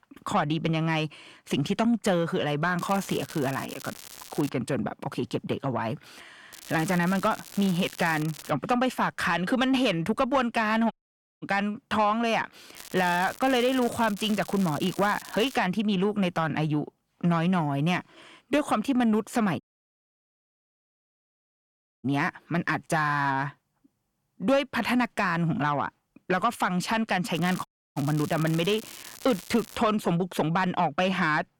ข้อดีเป็นยังไงสิ่งที่ต้องเจอคืออะไรบ้างข้อเสียคืออะไรก็คุยกันจนแบบโอเคเก็บเด็กเอาไว้หลังจากนั้นมันก็มีเหตุการ้ก็ต้องไปฝากขันคือมันเห็นทุกกระบวนการของการท้องเลยอ่ะแล้วก็เลยได้รู้ความจริงจากคุณหมออีกว่าเฮ้ยการที่มีลูกในตอนอายุน้อยๆเนี่ยด้วยความที่มนุษย์สมัยเนี้ยมันอาจจะด้วยพัฒนาการของเราอะ่ะแล้วก็ฟังก์ชันการใช้งานของมนุษย์แต่มันไม่ได้อึดถึกทนสมบุกสมบันออกไปหา